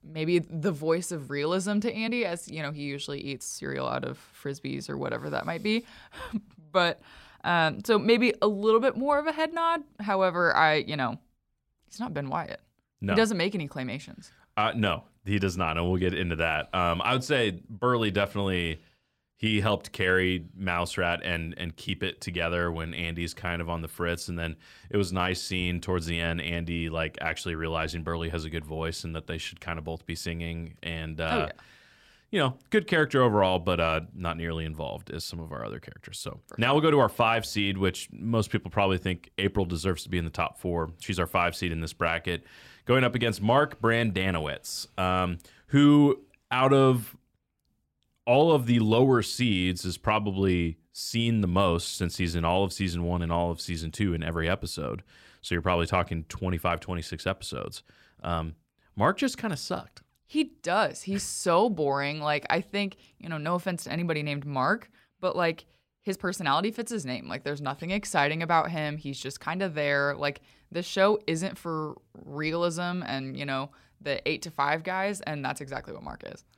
maybe the voice of realism to Andy, as you know, he usually eats cereal out of frisbees or whatever that might be. But, um, so maybe a little bit more of a head nod. However, I, you know, he's not Ben Wyatt. No, he doesn't make any claimations. Uh, no, he does not. And we'll get into that. Um, I would say Burley definitely he helped carry mouserat and, and keep it together when andy's kind of on the fritz and then it was nice seeing towards the end andy like actually realizing burley has a good voice and that they should kind of both be singing and uh, oh, yeah. you know good character overall but uh, not nearly involved as some of our other characters so now we'll go to our five seed which most people probably think april deserves to be in the top four she's our five seed in this bracket going up against mark brand danowitz um, who out of all of the lower seeds is probably seen the most since he's in all of season one and all of season two in every episode. So you're probably talking 25, 26 episodes. Um, Mark just kind of sucked. he does. He's so boring. Like, I think, you know, no offense to anybody named Mark, but like his personality fits his name. Like, there's nothing exciting about him. He's just kind of there. Like the show isn't for realism and, you know, the eight to five guys, and that's exactly what Mark is.